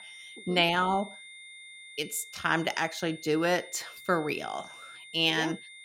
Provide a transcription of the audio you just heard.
Now it's time to actually do it for real. And